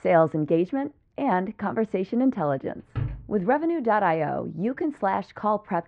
sales engagement and conversation intelligence. With revenue.io, you can slash call prep